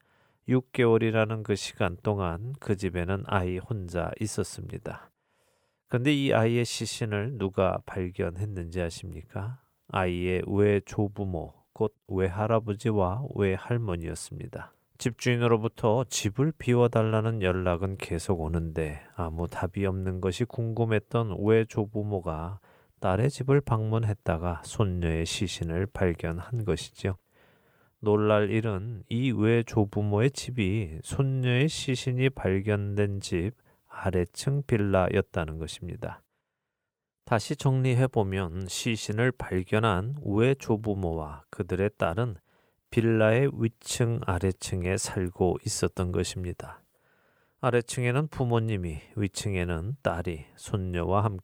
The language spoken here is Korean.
6개월이라는 그 시간 동안 그 집에는 아이 혼자 있었습니다. 그런데 이 아이의 시신을 누가 발견했는지 아십니까? 아이의 외 조부모, 곧외 할아버지와 외 할머니였습니다. 집 주인으로부터 집을 비워 달라는 연락은 계속 오는데 아무 뭐 답이 없는 것이 궁금했던 외조부모가 딸의 집을 방문했다가 손녀의 시신을 발견한 것이죠. 놀랄 일은 이 외조부모의 집이 손녀의 시신이 발견된 집 아래층 빌라였다는 것입니다. 다시 정리해 보면 시신을 발견한 외조부모와 그들의 딸은 빌라의 위층 아래층에 살고 있었던 것입니다. 아래층에는 부모님이 위층에는 딸이, 손녀와